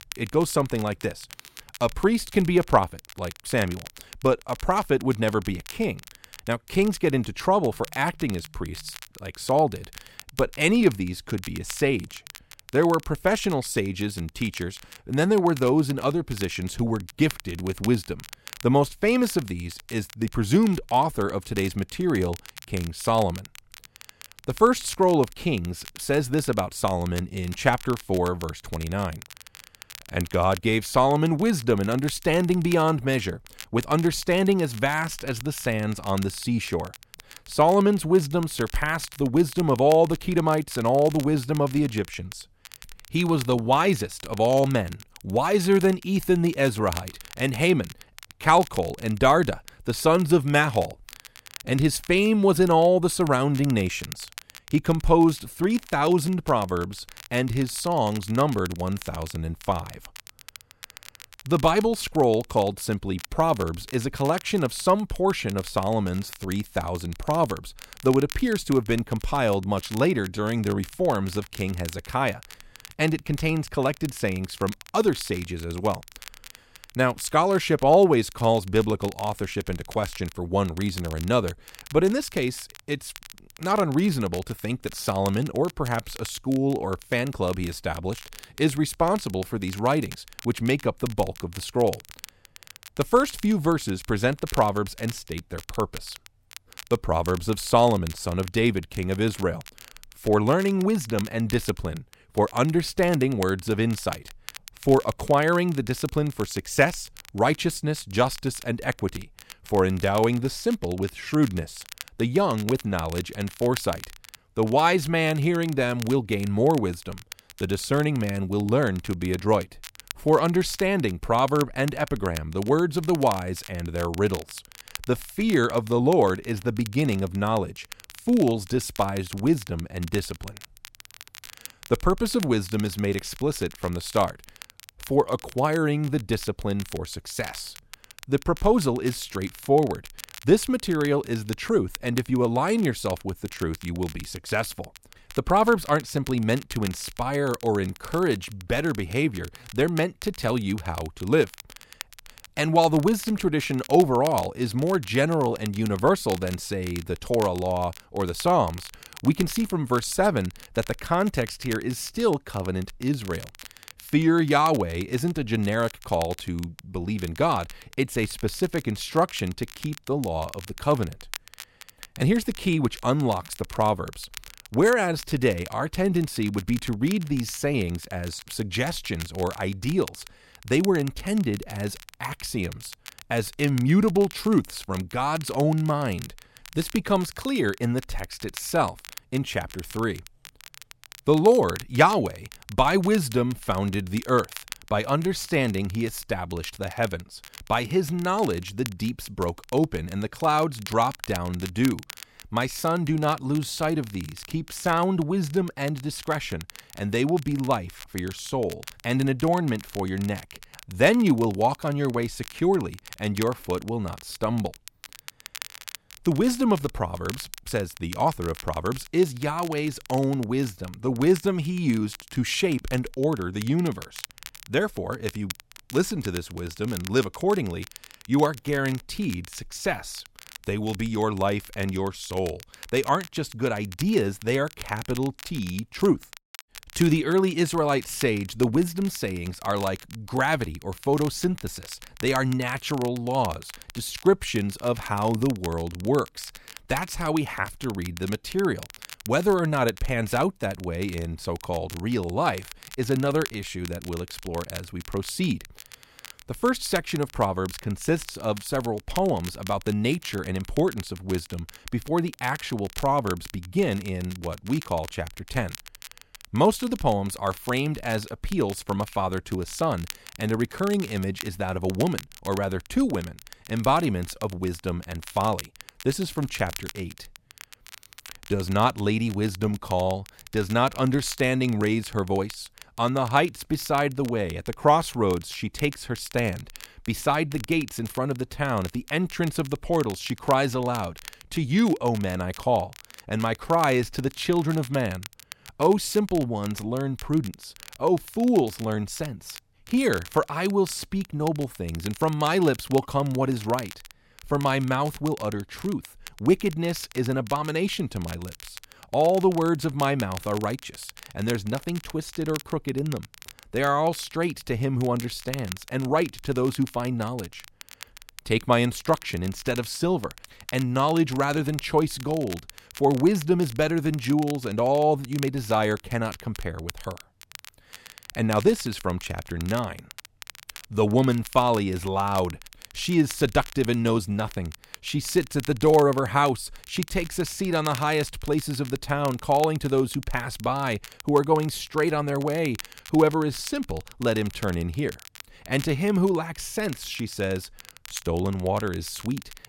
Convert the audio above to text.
It goes something like this. A priest can be a prophet, like Samuel, but a prophet would never be a king. Now, kings get into trouble for acting as priests, like Saul did, but any of these could be a sage. There were professional sages and teachers, and then there were those in other positions who were gifted with wisdom. The most famous of these is the presumed author of today's material, King Solomon. The first scroll of Kings says this about Solomon in chapter 4, verse 29. And God gave Solomon wisdom and understanding beyond measure, with understanding as vast as the sands on the seashore. Solomon's wisdom surpassed the wisdom of all the Kedamites and all the wisdom of the Egyptians; he was the wisest of all men, wiser than Ethan the Ezrahite, and Haman, Calcol and Darda, the sons of Mahol; and his fame was in all the surrounding nations. He composed 3,000 Proverbs and his songs numbered 1,005. The Bible scroll, called simply Proverbs, is a collection of some portion of Solomon's 3,000 Proverbs, though it appears to have been compiled much later during the reforms of King Hezekiah, and it contains collected sayings from other sages as well. Now, scholarship always calls biblical authorship into question for one reason or another, but in this case, it's not unreasonable to think that Solomon, or perhaps a school or a fan club he established, is responsible for these writings, which make up the bulk of the scroll. The first few verses present the Proverbs and state their purpose. The Proverbs of Solomon, son of David, king of Israel For learning wisdom and discipline, for understanding words of insight, for acquiring the discipline for success, righteousness, justice, and equity, for endowing the simple with shrewdness the young with knowledge and foresight the wise man hearing them will gain more wisdom the discerning man will learn to be adroit for understanding proverb and epigram the words of the wise and their riddles the fear of the lord is the beginning of knowledge fools despise wisdom and discipline the purpose of wisdom is made explicit from the start for acquiring the discipline for success the proposal is straightforward this material is the truth, and if you align yourself with the truth, you will be successful. The Proverbs aren't simply meant to inspire or encourage better behavior, they're meant to tell you how to live. And while the wisdom tradition overall is more general and universal than, say, the Torah law or the Psalms, we can see from verse 7 that the context here is still covenant Israel. Fear Yahweh isn't a generic call to believe in God, it's a specific instruction to keep the law of the covenant. And here's the key which unlocks the Proverbs. Whereas today our tendency would be to read these sayings as suggestions or ideals, they were intended as axioms, as immutable truths from God's own mind. This becomes clear in the text itself, in chapter 3. The Lord, Yahweh, by wisdom founded the earth; by understanding he established the heavens; by his knowledge the deeps broke open, and the clouds dropped down the dew. My son, do not lose sight of these; keep sound wisdom and discretion, and they will be life for your soul, and an adornment for your neck; then you will walk on your way securely, and your foot will not stumble. The wisdom of the Proverbs, says the author of Proverbs, is Yahweh's own wisdom, the wisdom he used to shape and order the universe. Therefore, if you listen to this wisdom and live accordingly, you are guaranteed success. They will be your life and your soul. They aren't just good ideas, they are capital T truth. To the early Israelite sage, the wisdom sayings are like gravity or photosynthesis. They are natural laws, descriptions of how the world works. That's how we have to read the material. Whether or not it pans out that way in so called real life is another issue that we'll explore as we proceed. The first section of Proverbs consists of several poems about the nature and importance of wisdom before the actual Proverbs begin in what we call chapter 10. Most of the poems are framed as appeals from a father to a son, and a recurring image is that of a woman, or rather two women, embodiments of wisdom and folly. This is from Chapter 8. Does not Lady Wisdom call? Does not Understanding raise her voice? On the heights beside the way, at the crossroads, she takes her stand. Beside the gates in front of the town, at the entrance of the portals, she cries aloud. To you, O men, I call, and my cry is to the children of man. O simple ones, learn prudence. O fools, learn sense. Hear, for I will speak noble things, and from my lips will come what is right. For my mouth will utter truth. Wickedness is an abomination to my lips. All the words of my mouth are righteous, and there is nothing twisted or crooked in them. They are all straight to him who understands, and right to those who find knowledge. Take my instruction instead of silver, and knowledge rather than choice gold, for wisdom is better than jewels, and all that you may desire cannot compare with her." And now this is from chapter nine. The woman folly is loud. She is seductive and knows nothing. She sits at the door of her house. She takes a seat on the highest places of the town, calling to those who pass by, who are going straight on their way, "Whoever is simple, let him turn in here." And to him who lacks sense she says, Stolen water is sweet,